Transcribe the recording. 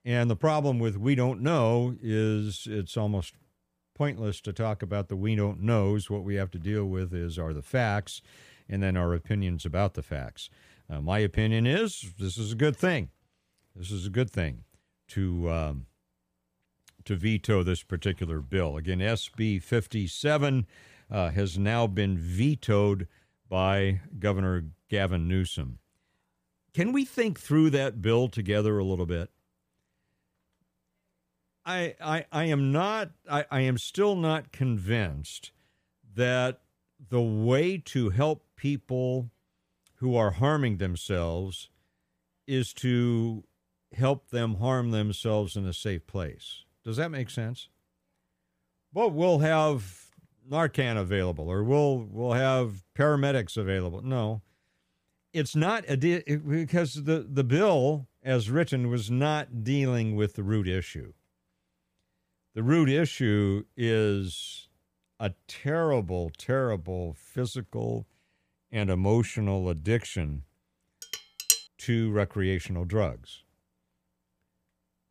and the problem with we don't know is it's almost pointless to talk about the we don't knows what we have to deal with is are the facts and then our opinions about the facts uh, my opinion is this is a good thing this is a good thing to, um, to veto this particular bill again sb 57 uh, has now been vetoed by governor gavin newsom can we think through that bill together a little bit? I I, I am not I, I am still not convinced that the way to help people who are harming themselves is to help them harm themselves in a safe place. Does that make sense? Well, we'll have Narcan available or we'll we'll have paramedics available. No. It's not a deal because the, the bill as written was not dealing with the root issue. The root issue is a terrible, terrible physical and emotional addiction to recreational drugs,